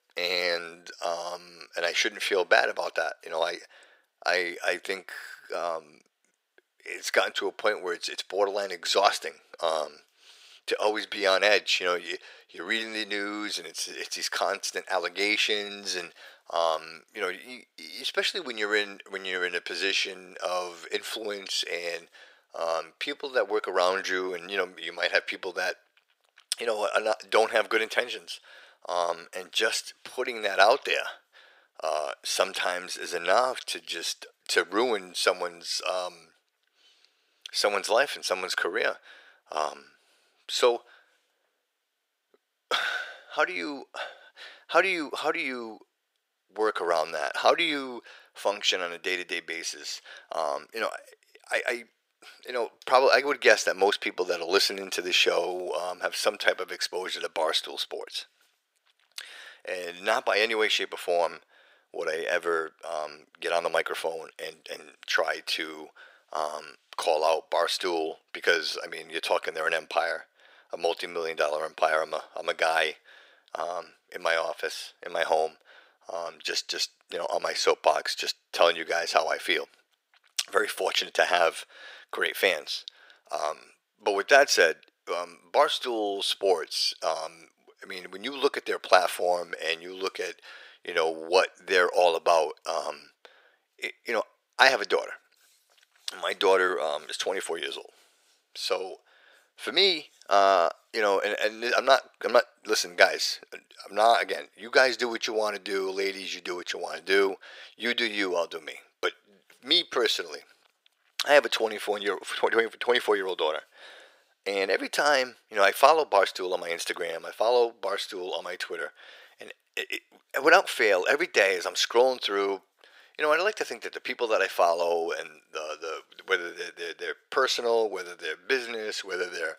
and um and I shouldn't feel bad about that. You know, I I I think um it's gotten to a point where it's it's borderline exhausting, um to always be on edge. You know, you you're reading the news and it's it's these constant allegations and um you know you, especially when you're in when you're in a position of influence and um people that work around you and you know you might have people that you know are not, don't have good intentions um and just putting that out there uh sometimes is enough to just to ruin someone's um someone's life and someone's career um so how do you how do you how do you Work around that. How do you function on a day-to-day basis? Um, you know, I, I, you know, probably I would guess that most people that are listening to the show um, have some type of exposure to barstool sports. And not by any way, shape, or form would I ever um, get on the microphone and, and try to um, call out barstool because I mean you're talking there an empire, a multi-million dollar empire. i I'm a, I'm a guy um, in my office in my home. Um, just just you know on my soapbox just telling you guys how I feel very fortunate to have great fans um, but with that said um, barstool sports um, I mean when you look at their platform and you look at you know what they're all about um, it, you know I have a daughter my daughter um, is 24 years old so for me I uh, you know, and, and I'm not, I'm not, listen, guys, I'm not, again, you guys do what you want to do. Ladies, you do what you want to do. You do you, I'll do me. But me personally, I have a 24 year, 24 year old daughter. And every time, you know, I follow Barstool on my Instagram, I follow Barstool on my Twitter. And it, it, without fail, every day as I'm scrolling through, you know, I'd like to think that the people that I follow and the, the whether they're, they're, they're personal, whether they're business, whether they're